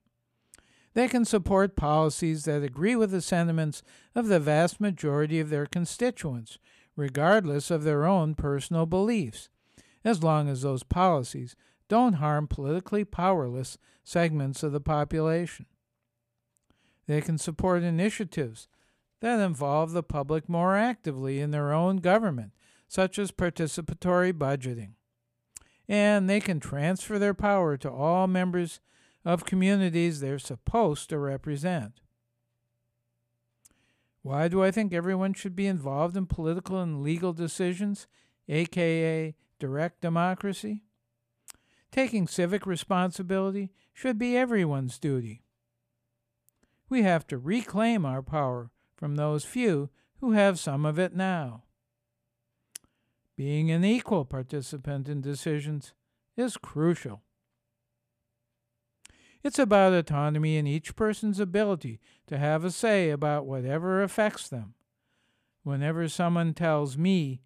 They can support policies that agree with the sentiments of the vast majority of their constituents, regardless of their own personal beliefs, as long as those policies don't harm politically powerless segments of the population. They can support initiatives that involve the public more actively in their own government, such as participatory budgeting. and they can transfer their power to all members of communities they're supposed to represent. why do i think everyone should be involved in political and legal decisions? aka direct democracy. taking civic responsibility should be everyone's duty. we have to reclaim our power. From those few who have some of it now. Being an equal participant in decisions is crucial. It's about autonomy in each person's ability to have a say about whatever affects them. Whenever someone tells me,